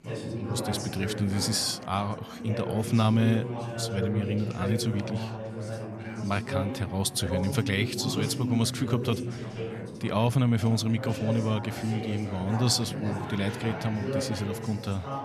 was das betrifft und es ist auch in der Aufnahme, soweit ich mich erinnert, auch nicht so wirklich markant herauszuhören, im Vergleich zu Salzburg, wo man das Gefühl gehabt hat, die Aufnahme für unsere Mikrofone war gefühlt irgendwo anders, als wo die Leitgeräte haben. Aber das ist ja halt aufgrund der